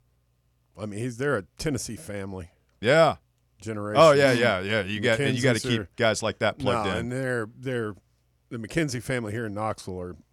um, I mean, he's there a Tennessee family. Yeah. Generation. oh yeah yeah yeah you McKenzie's got and you got to are, keep guys like that plugged in nah, and they're they're the mckenzie family here in knoxville are